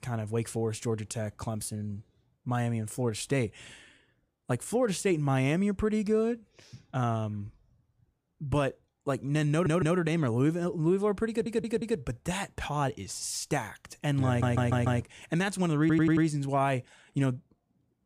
kind of Wake Forest, Georgia Tech, Clemson, Miami, and Florida State. Like Florida State and Miami are pretty good, um, but like N- Notre Dame or Louisville, Louisville are pretty good, but that pod is stacked. And yeah. like, and that's one of the reasons why, you know,